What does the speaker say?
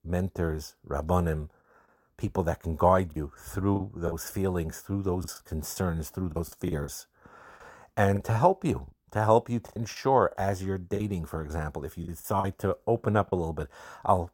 mentors, Rabbonim, people that can guide you through those feelings, through those concerns, through those fears, and to help you, to help you to ensure as you're dating, for example, if you decide to open up a little bit, I'll